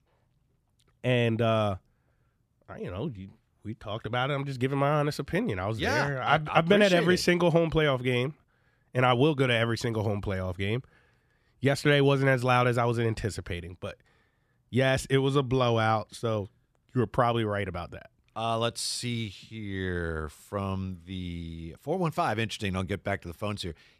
And uh, I, you know, you, we talked about it. I'm just giving my honest opinion. I was yeah, there. I've, I, I I've been at every it. single home playoff game, and I will go to every single home playoff game. Yesterday wasn't as loud as I was anticipating, but yes, it was a blowout. So you are probably right about that. Uh, let's see here from the 415 interesting i'll get back to the phones here